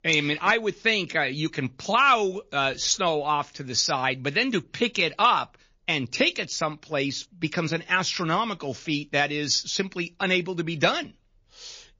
I mean, I would think uh, you can plow uh, snow off to the side, but then to pick it up and take it someplace becomes an astronomical feat that is simply unable to be done